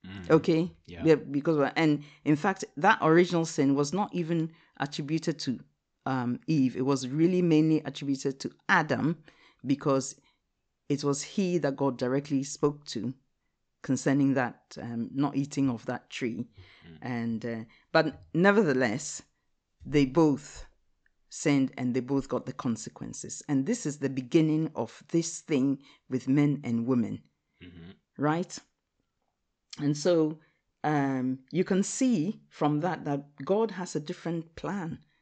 Mm. Okay, yeah, yeah because of, and in fact, that original sin was not even attributed to um, Eve, it was really mainly attributed to Adam because it was he that God directly spoke to concerning that um, not eating of that tree. Mm-hmm. And uh, but nevertheless, they both sinned and they both got the consequences. And this is the beginning of this thing with men and women, mm-hmm. right. And so um, you can see from that that God has a different plan,